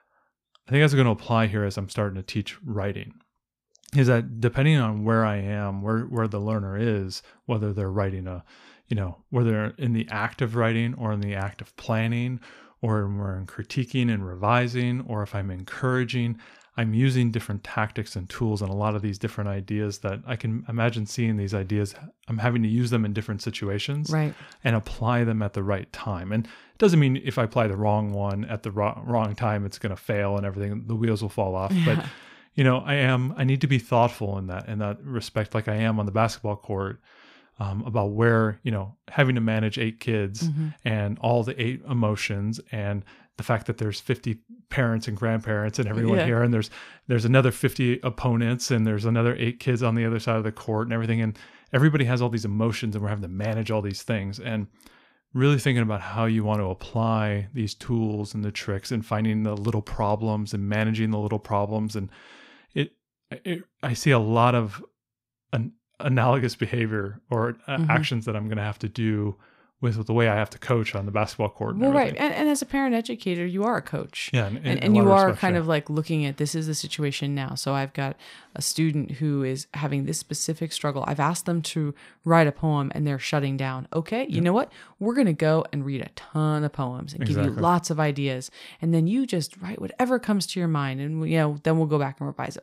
I think that's going to apply here as I'm starting to teach writing. Is that depending on where I am, where where the learner is, whether they're writing a you know, whether in the act of writing or in the act of planning, or when we're in critiquing and revising, or if I'm encouraging, I'm using different tactics and tools and a lot of these different ideas that I can imagine seeing these ideas. I'm having to use them in different situations right. and apply them at the right time. And it doesn't mean if I apply the wrong one at the ro- wrong time, it's going to fail and everything. The wheels will fall off. Yeah. But you know, I am. I need to be thoughtful in that in that respect, like I am on the basketball court. Um, about where you know having to manage eight kids mm-hmm. and all the eight emotions and the fact that there's 50 parents and grandparents and everyone yeah. here and there's there's another 50 opponents and there's another eight kids on the other side of the court and everything and everybody has all these emotions and we're having to manage all these things and really thinking about how you want to apply these tools and the tricks and finding the little problems and managing the little problems and it, it i see a lot of an analogous behavior or uh, mm-hmm. actions that i'm going to have to do with, with the way i have to coach on the basketball court and well, right and, and as a parent educator you are a coach Yeah. and, and, in, and in you are respect, kind yeah. of like looking at this is the situation now so i've got a student who is having this specific struggle i've asked them to write a poem and they're shutting down okay you yep. know what we're going to go and read a ton of poems and exactly. give you lots of ideas and then you just write whatever comes to your mind and you know then we'll go back and revise